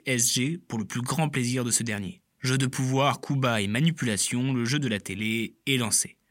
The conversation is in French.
pour le plus grand plaisir de ce dernier. Jeu de pouvoir, coup bas et manipulation. Le jeu de la télé est lancé.